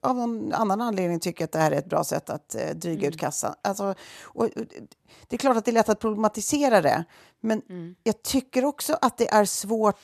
av någon annan anledning tycker att det här är ett bra sätt att uh, dryga mm. ut kassan. Alltså, och, och, det är klart att det är lätt att problematisera det, men mm. jag tycker också att det är svårt